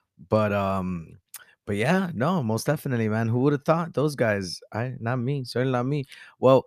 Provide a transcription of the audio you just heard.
But um. But yeah, no, most definitely, man. Who would have thought those guys? I not me, certainly not me. Well,